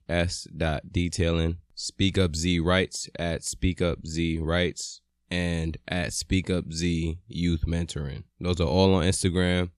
S dot detailing, Speak Up Z Rights at Speak Up Z Rights, and at Speak Up Z Youth Mentoring. Those are all on Instagram.